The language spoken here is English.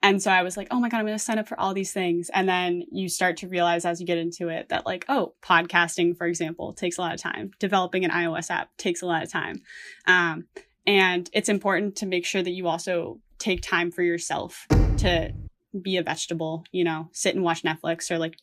and so I was like, oh my God, I'm going to sign up for all these things. And then you start to realize as you get into it that, like, oh, podcasting, for example, takes a lot of time. Developing an iOS app takes a lot of time. Um, and it's important to make sure that you also take time for yourself to be a vegetable, you know, sit and watch Netflix or like